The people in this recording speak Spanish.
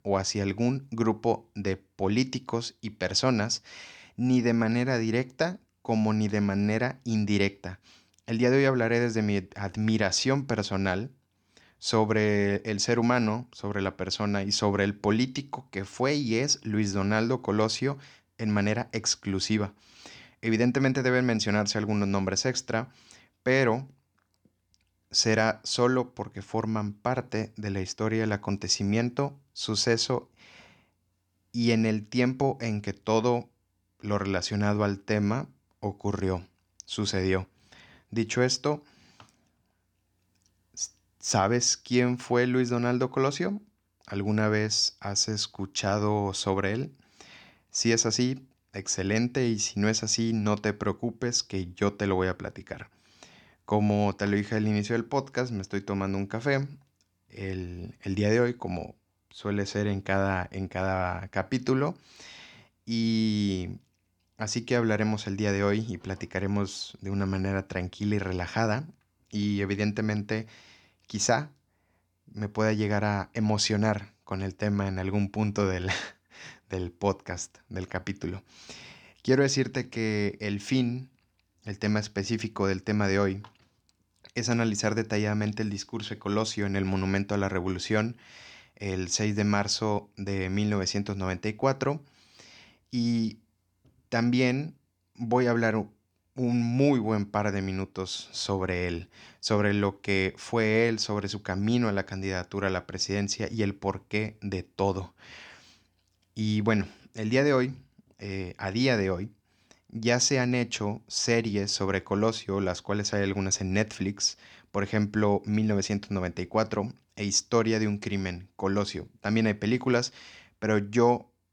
o hacia algún grupo de políticos y personas, ni de manera directa como ni de manera indirecta. El día de hoy hablaré desde mi admiración personal sobre el ser humano, sobre la persona y sobre el político que fue y es Luis Donaldo Colosio en manera exclusiva. Evidentemente deben mencionarse algunos nombres extra, pero será solo porque forman parte de la historia, el acontecimiento, suceso y en el tiempo en que todo lo relacionado al tema ocurrió, sucedió. Dicho esto, ¿sabes quién fue Luis Donaldo Colosio? ¿Alguna vez has escuchado sobre él? Si es así, excelente. Y si no es así, no te preocupes, que yo te lo voy a platicar. Como te lo dije al inicio del podcast, me estoy tomando un café el, el día de hoy, como suele ser en cada, en cada capítulo. Y. Así que hablaremos el día de hoy y platicaremos de una manera tranquila y relajada y evidentemente quizá me pueda llegar a emocionar con el tema en algún punto del, del podcast, del capítulo. Quiero decirte que el fin, el tema específico del tema de hoy, es analizar detalladamente el discurso de Colosio en el Monumento a la Revolución el 6 de marzo de 1994 y también voy a hablar un muy buen par de minutos sobre él, sobre lo que fue él, sobre su camino a la candidatura a la presidencia y el porqué de todo. Y bueno, el día de hoy, eh, a día de hoy, ya se han hecho series sobre Colosio, las cuales hay algunas en Netflix, por ejemplo, 1994 e Historia de un Crimen Colosio. También hay películas, pero yo...